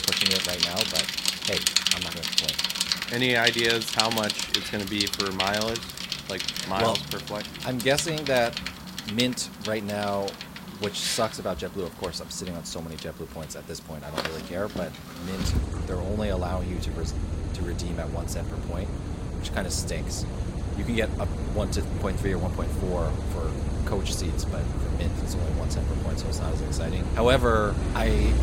pushing it right now but hey, I'm not going to complain. Any ideas how much it's going to be for mileage? Like miles well, per flight? I'm guessing that Mint right now which sucks about JetBlue of course. I'm sitting on so many JetBlue points at this point I don't really care, but Mint they're only allowing you to res- to redeem at 1 cent per point which kind of stinks. You can get up 1 to 1.3 or 1.4 for Coach seats, but for Mint, it's only one cent per point, so it's not as exciting. However, I